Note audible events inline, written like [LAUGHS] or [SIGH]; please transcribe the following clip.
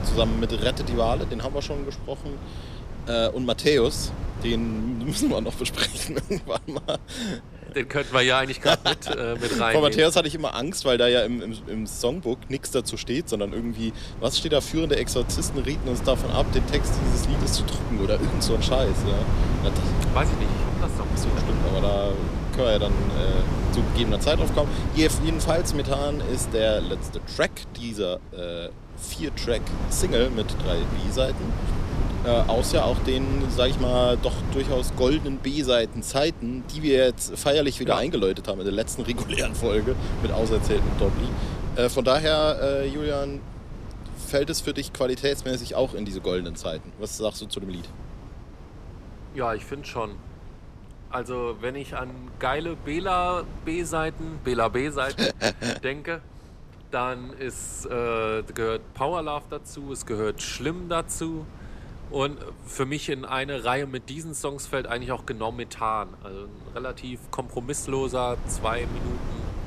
Zusammen mit Rette die Wale, den haben wir schon gesprochen. Äh, und Matthäus... Den müssen wir noch besprechen [LAUGHS] irgendwann mal. Den könnten wir ja eigentlich gerade mit, äh, mit reinnehmen. [LAUGHS] Vor Matthias hatte ich immer Angst, weil da ja im, im, im Songbook nichts dazu steht, sondern irgendwie was steht da? Führende Exorzisten rieten uns davon ab, den Text dieses Liedes zu drucken oder irgend so ein Scheiß. Ja. Das, Weiß ich nicht, ich habe das Songbook. Ach so ja stimmt, nicht. aber da können wir ja dann äh, zu gegebener Zeit drauf kommen. Hier, jedenfalls Methan ist der letzte Track dieser äh, vier Track Single mit drei B Seiten. Äh, Außer ja auch den, sag ich mal, doch durchaus goldenen B-Seiten, Zeiten, die wir jetzt feierlich wieder ja. eingeläutet haben in der letzten regulären Folge mit Auserzählt und Dobbly. Äh, von daher, äh, Julian, fällt es für dich qualitätsmäßig auch in diese goldenen Zeiten? Was sagst du zu dem Lied? Ja, ich finde schon. Also, wenn ich an geile b seiten b seiten [LAUGHS] denke, dann ist, äh, gehört Power Love dazu, es gehört Schlimm dazu. Und für mich in eine Reihe mit diesen Songs fällt eigentlich auch genau Methan. Also ein relativ kompromissloser 2 Minuten